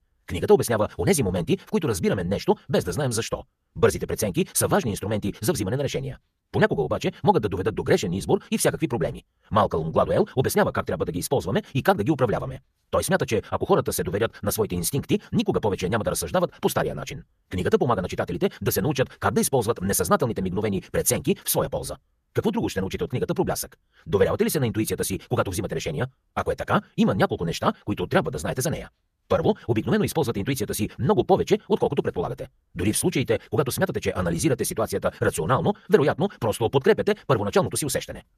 Книгата обяснява онези моменти, в които разбираме нещо, без да знаем защо. Бързите преценки са важни инструменти за взимане на решения. Понякога обаче могат да доведат до грешен избор и всякакви проблеми. Малкал Гладуел обяснява как трябва да ги използваме и как да ги управляваме. Той смята, че ако хората се доверят на своите инстинкти, никога повече няма да разсъждават по стария начин. Книгата помага на читателите да се научат как да използват несъзнателните мигновени преценки в своя полза. Какво друго ще научите от книгата про блясък? Доверявате ли се на интуицията си, когато взимате решения? Ако е така, има няколко неща, които трябва да знаете за нея. Първо, обикновено използвате интуицията си много повече, отколкото предполагате. Дори в случаите, когато смятате, че анализирате ситуацията рационално, вероятно просто подкрепете първоначалното си усещане.